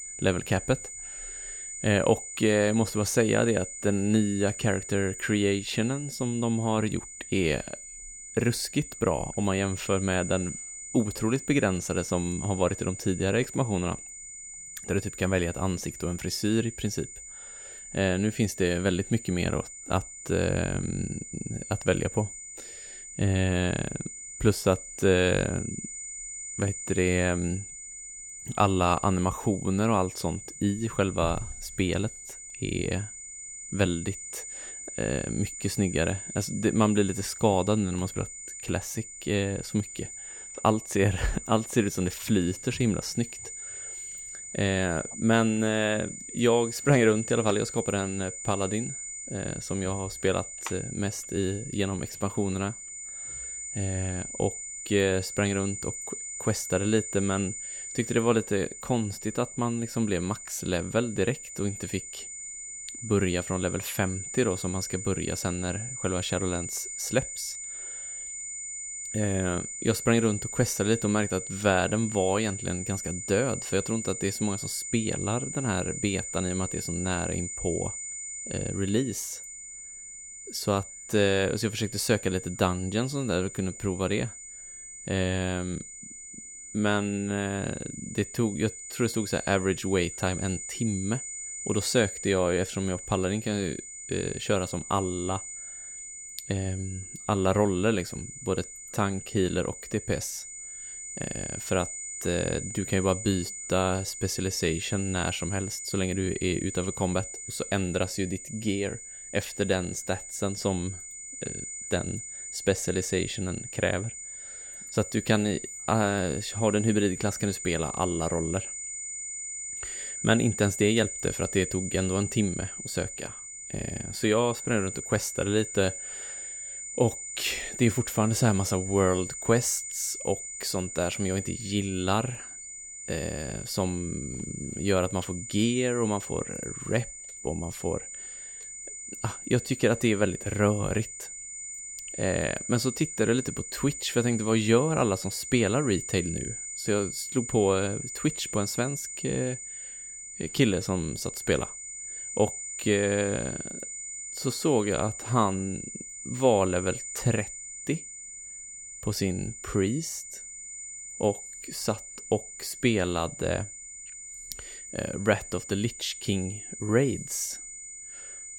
Level Capet. Och måste bara säga det att den nya character creationen som de har gjort är ruskigt bra. Om man jämför med den otroligt begränsade som har varit i de tidigare expansionerna. Där du typ kan välja ett ansikte och en frisyr i princip. Nu finns det väldigt mycket mer att, att, att välja på. Plus att, vad heter det, alla animationer och allt sånt i själva spelet är väldigt eh, mycket snyggare. Alltså det, man blir lite skadad nu när man har spelat Classic eh, så mycket. Allt ser, allt ser ut som det flyter så himla snyggt. Eh, men eh, jag sprang runt i alla fall, jag skapade en Paladin eh, som jag har spelat mest i genom expansionerna. Eh, och eh, sprang runt och Questade lite men Tyckte det var lite konstigt att man liksom blev maxlevel direkt och inte fick Börja från level 50 då som man ska börja sen när själva Shadowlands släpps. Eh, jag sprang runt och questade lite och märkte att världen var egentligen ganska död. För jag tror inte att det är så många som spelar den här betan i och med att det är så nära in på eh, release. Så att, eh, så jag försökte söka lite Dungeons och sådär och kunde prova det. Eh, men det tog, jag tror det stod så här... average wait time, en timme. Och då sökte jag ju, eftersom jag pallar in kan jag ju eh, köra som alla, eh, alla roller liksom. Både tank, healer och DPS. Eh, för att eh, du kan ju bara byta specialization när som helst. Så länge du är utanför combat och så ändras ju ditt gear efter den statsen som eh, den specialisationen kräver. Så att du kan... Uh, har den en hybridklass kan du spela alla roller. Men inte ens det hjälpte för att det tog ändå en timme att söka. Uh, så jag sprang runt och questade lite. Och det är fortfarande så här massa world quests och sånt där som jag inte gillar. Uh, som gör att man får gear och man får rep och man får. Uh, jag tycker att det är väldigt rörigt. Men så tittade jag lite på Twitch, för jag tänkte vad gör alla som spelar retail nu? så jag på Twitch, slog på Twitch på en svensk kille som satt och spelade. Och så såg jag att han var level 30 på sin Priest. Och satt och spelade Rat of the Lich King Raids.